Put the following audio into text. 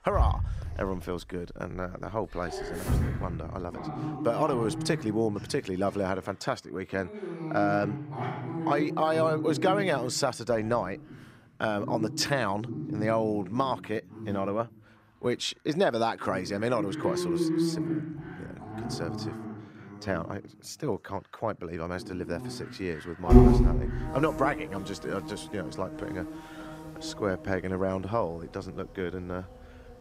Hurrah! Everyone feels good and uh, the whole place is an absolute wonder. I love it. But Ottawa was particularly warm and particularly lovely. I had a fantastic weekend. Um, I, I, I was going out on Saturday night uh, on the town in the old market in Ottawa, which is never that crazy. I mean, Ottawa's quite a sort of civil, you know, conservative town. I still can't quite believe I managed to live there for six years with my personality. I'm not bragging. I'm just, I'm just you know, it's like putting a, a square peg in a round hole. It doesn't look good and, uh,